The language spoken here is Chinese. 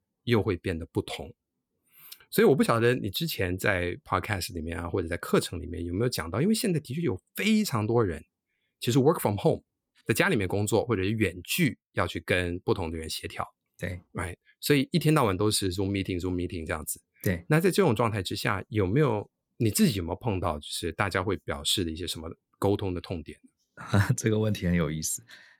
，又会变得不同。所以我不晓得你之前在 podcast 里面啊，或者在课程里面有没有讲到，因为现在的确有非常多人，其实 work from home，在家里面工作，或者远距要去跟不同的人协调、right 对，对，t 所以一天到晚都是 zoom meeting，zoom meeting 这样子。对，那在这种状态之下，有没有你自己有没有碰到，就是大家会表示的一些什么沟通的痛点？这个问题很有意思